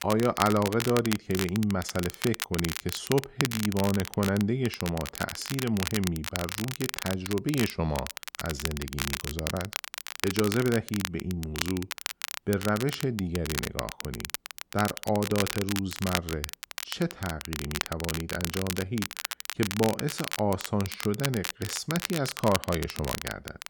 آیا علاقه دارید که به این مسئله فکر کنید که صبح دیوان کننده شما تاثیر مهمی بر روی تجربه شما از زندگی میگذارد؟ اجازه بدهید به این موضوع به روش دیگری نگاه کنیم. در عادات روزمره چه تغییری می توانید انجام دهید؟ که باعث آسان شدن قسمتی از کارهای شما گردد